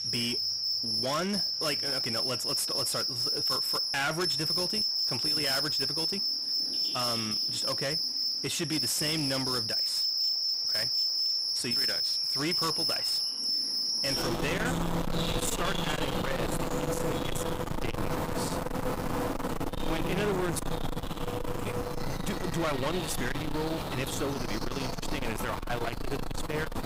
be one like okay no let's, let's, let's start for, for average difficulty completely mm-hmm. average difficulty um, just okay it should be the same number of dice okay so you, three dice three purple dice and okay. from there you start adding reds the instant it gets dangerous when, in other words, do, do I want a despair to be rolled? And if so, would it be really interesting? And is there a high likelihood of despair